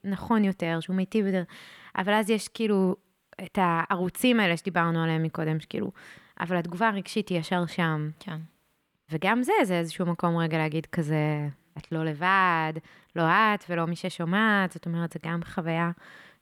נכון יותר, שהוא מיטיב יותר, אבל אז יש כאילו את הערוצים האלה שדיברנו עליהם מקודם, שכאילו, אבל התגובה הרגשית היא ישר שם. כן. וגם זה, זה איזשהו מקום רגע להגיד כזה, את לא לבד, לא את ולא מי ששומעת, זאת אומרת, זה גם חוויה